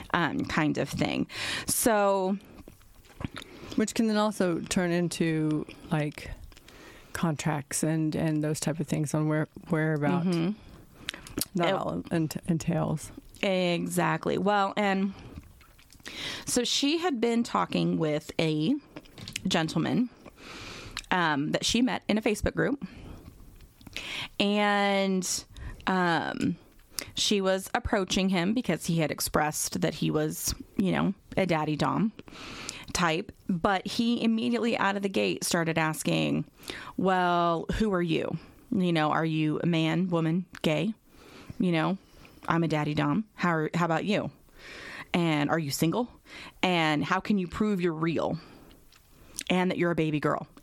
Um, kind of thing. So, which can then also turn into like contracts and and those type of things on where where about. Mm-hmm. All entails exactly. Well, and. So she had been talking with a gentleman um, that she met in a Facebook group, and um, she was approaching him because he had expressed that he was, you know, a daddy dom type. But he immediately, out of the gate, started asking, "Well, who are you? You know, are you a man, woman, gay? You know, I'm a daddy dom. How are, how about you? And are you single?" and how can you prove you're real and that you're a baby girl